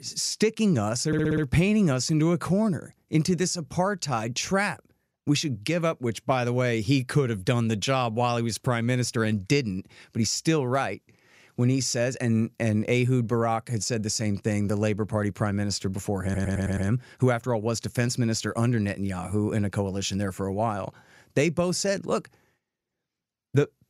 sticking us; they're painting us into a corner, into this apartheid trap. We should give up." Which, by the way, he could have done the job while he was prime minister and didn't. But he's still right when he says. And and Ehud Barak had said the same thing. The Labor Party prime minister before him, who, after all, was defense minister under Netanyahu in a coalition there for a while. They both said, "Look."